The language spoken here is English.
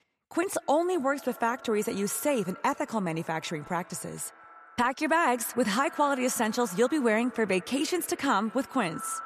Quince only works with factories that use safe and ethical manufacturing practices pack your bags with high quality essentials you'll be wearing for vacations to come with quince